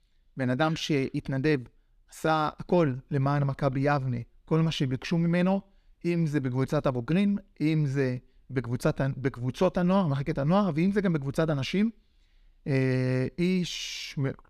בן אדם שהתנדב, עשה הכל למען מכבי יבנה, כל מה שביקשו ממנו, אם זה בקבוצת הבוגרים, אם זה בקבוצות הנוער, מרחיקת הנוער, ואם זה גם בקבוצת הנשים. איש